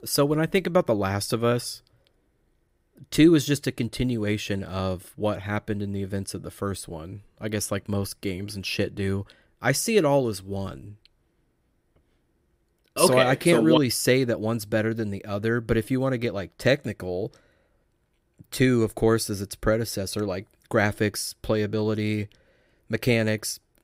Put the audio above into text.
so when I think about The Last of Us Two, is just a continuation of what happened in the events of the first one. I guess, like most games and shit do, I see it all as one. Okay. So I can't so really one... say that one's better than the other. But if you want to get like technical, Two, of course, is its predecessor. Like graphics, playability mechanics,